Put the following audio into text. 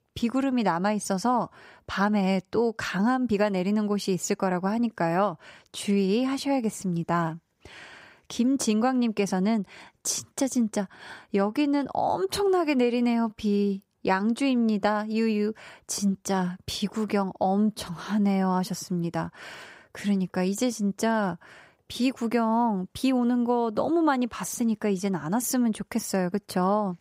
비구름이 남아있어서 밤에 또 강한 비가 내리는 곳이 있을 거라고 하니까요. 주의하셔야겠습니다. 김진광님께서는, 진짜, 진짜, 여기는 엄청나게 내리네요, 비. 양주입니다, 유유. 진짜, 비 구경 엄청 하네요, 하셨습니다. 그러니까, 이제 진짜, 비 구경, 비 오는 거 너무 많이 봤으니까, 이젠 안 왔으면 좋겠어요, 그쵸?